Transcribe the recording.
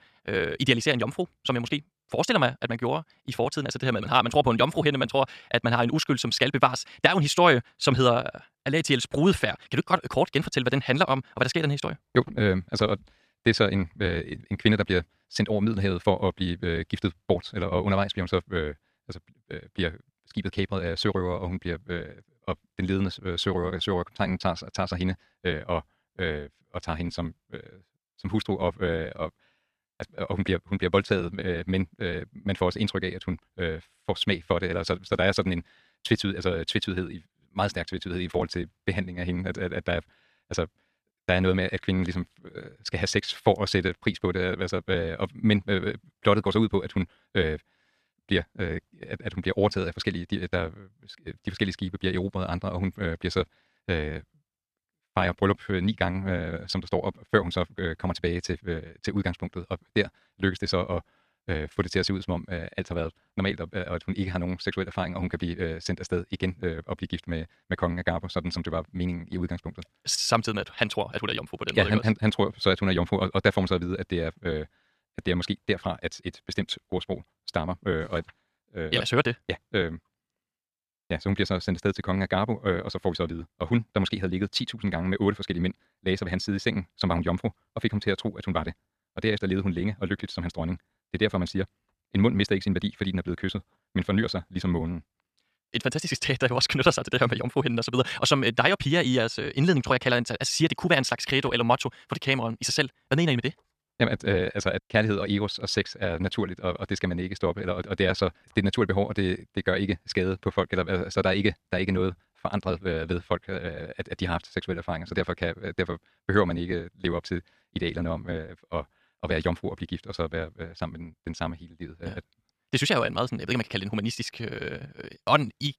øh, idealiserer en jomfru, som jeg måske forestiller mig, at man gjorde i fortiden, altså det her med, at man, har, man tror på en hende, man tror, at man har en uskyld, som skal bevares. Der er jo en historie, som hedder Alatiels brudefærd. Kan du ikke godt kort genfortælle, hvad den handler om, og hvad der sker i den her historie? Jo, øh, altså og det er så en, øh, en kvinde, der bliver sendt over middelhavet for at blive øh, giftet bort, eller, og undervejs bliver hun så øh, altså, øh, bliver skibet kapret af sørøvere og hun bliver øh, og den ledende øh, sørøver sørøverekompanien tager tager sig hende øh, og øh, og tager hende som øh, som hustru, og øh, og, altså, og hun bliver hun bliver voldtaget, øh, men øh, man får også indtryk af at hun øh, får smag for det eller så, så der er sådan en tvetyd altså tvetydighed i meget stærk tvetydighed i forhold til behandling af hende, at, at, at der er altså, der er noget med at kvinden ligesom øh, skal have sex for at sætte pris på det, altså øh, og men øh, plottet går så ud på at hun øh, bliver øh, at, at hun bliver overtaget af forskellige de, der de forskellige skibe bliver erobret af andre og hun øh, bliver så øh, brøller op øh, ni gange, øh, som der står op før hun så øh, kommer tilbage til, øh, til udgangspunktet, og der lykkes det så at øh, få det til at se ud som om øh, alt har været normalt og, øh, og at hun ikke har nogen seksuel erfaring og hun kan blive øh, sendt afsted igen øh, og blive gift med med kongen af garbe sådan som det var meningen i udgangspunktet samtidig med, at han tror, at hun er jomfru på den ja, måde. Ja, han, han, han tror så, at hun er jomfru, og, og der får man så at vide, at det er, øh, at det er måske derfra, at et bestemt ordsprog stammer. Øh, og at, øh, ja, lad os og, høre det. Ja, øh, ja. Så hun bliver så sendt afsted til kongen af Garbo, øh, og så får vi så at vide, og hun, der måske havde ligget 10.000 gange med otte forskellige mænd, læser ved hans side i sengen, som var hun jomfru og fik ham til at tro, at hun var det. Og derefter levede hun længe og lykkeligt som hans dronning. Det er derfor, man siger, at en mund mister ikke sin værdi, fordi den er blevet kysset, men fornyer sig ligesom månen. Et fantastisk citat, der jo også knytter sig til det her med jomfruhænden og så videre. Og som dig og Pia i jeres indledning, tror jeg, kalder den, altså siger, at det kunne være en slags credo eller motto for det kamera i sig selv. Hvad mener I med det? Jamen, at øh, altså at kærlighed og ego og sex er naturligt og, og det skal man ikke stoppe eller og, og det er så det er et naturligt behov og det, det gør ikke skade på folk eller så altså, der er ikke der er ikke noget forandret øh, ved folk øh, at at de har haft seksuelle erfaringer, så derfor kan derfor behøver man ikke leve op til idealerne om øh, at at være jomfru og blive gift og så være øh, sammen med den, den samme hele livet. Yeah. At, det synes jeg jo er en meget sådan jeg ved ikke om man kan kalde det en humanistisk øh, ånd